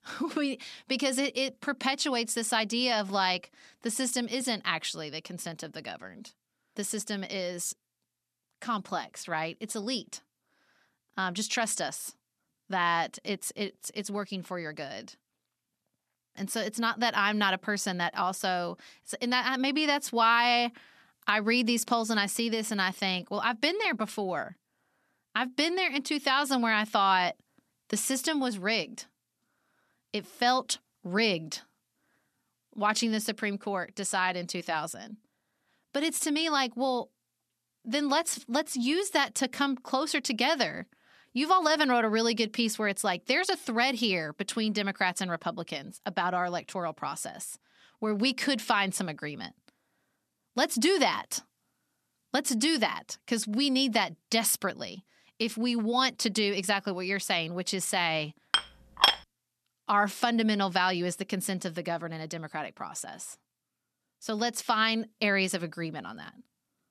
we because it, it perpetuates this idea of like the system isn't actually the consent of the governed, the system is complex, right? It's elite. Um, just trust us, that it's it's it's working for your good. And so it's not that I'm not a person that also, and that maybe that's why I read these polls and I see this and I think, well, I've been there before, I've been there in 2000 where I thought. The system was rigged. It felt rigged. Watching the Supreme Court decide in 2000, but it's to me like, well, then let's let's use that to come closer together. Yuval Levin wrote a really good piece where it's like, there's a thread here between Democrats and Republicans about our electoral process, where we could find some agreement. Let's do that. Let's do that because we need that desperately. If we want to do exactly what you're saying, which is say, our fundamental value is the consent of the governed in a democratic process. So let's find areas of agreement on that.